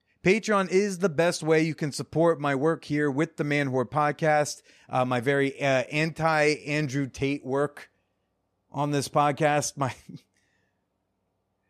Patreon is the best way you can support my work here with the Man Whore Podcast. Uh, my very uh, anti Andrew Tate work on this podcast my